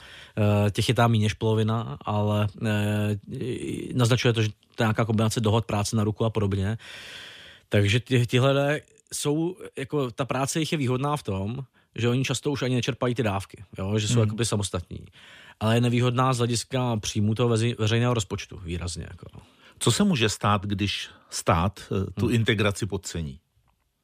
e, těch je tam méněž polovina, ale e, naznačuje to, že to je nějaká kombinace dohod, práce na ruku a podobně. Takže tyhle jsou, jako ta práce jich je výhodná v tom, že oni často už ani nečerpají ty dávky, jo? že jsou hmm. jakoby samostatní, ale je nevýhodná z hlediska příjmu toho vezi, veřejného rozpočtu, výrazně. Jako. Co se může stát, když stát tu hmm. integraci podcení?